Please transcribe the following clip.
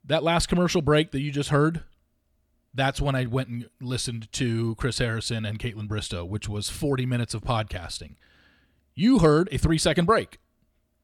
that last commercial break that you just heard, that's when I went and listened to Chris Harrison and Caitlin Bristow, which was forty minutes of podcasting. You heard a three second break.